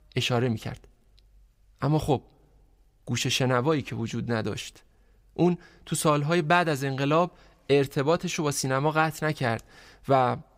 اشاره میکرد اما خب گوش شنوایی که وجود نداشت اون تو سالهای بعد از انقلاب ارتباطش با سینما قطع نکرد و